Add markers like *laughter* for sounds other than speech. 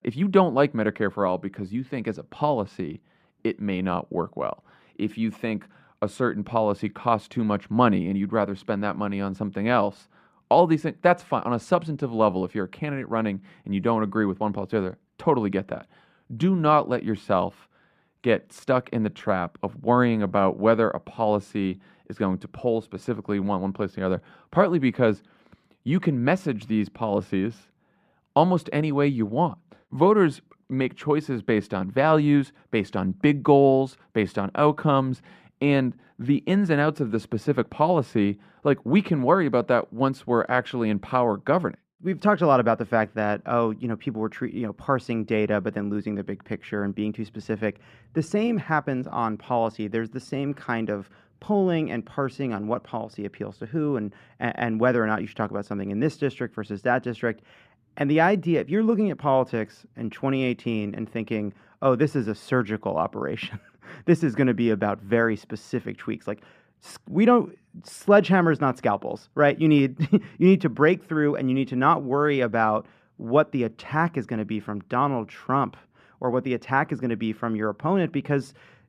If you don't like Medicare for All because you think as a policy it may not work well, if you think a certain policy costs too much money and you'd rather spend that money on something else, all these things, that's fine. On a substantive level, if you're a candidate running and you don't agree with one policy or the other, totally get that. Do not let yourself get stuck in the trap of worrying about whether a policy is going to pull specifically one, one place or the other, partly because you can message these policies almost any way you want. Voters make choices based on values, based on big goals, based on outcomes, and the ins and outs of the specific policy, like we can worry about that once we're actually in power governing we've talked a lot about the fact that oh you know people were treat, you know parsing data but then losing the big picture and being too specific the same happens on policy there's the same kind of polling and parsing on what policy appeals to who and and whether or not you should talk about something in this district versus that district and the idea if you're looking at politics in 2018 and thinking oh this is a surgical operation *laughs* this is going to be about very specific tweaks like we don't sledgehammers, not scalpels, right? You need *laughs* you need to break through, and you need to not worry about what the attack is going to be from Donald Trump or what the attack is going to be from your opponent, because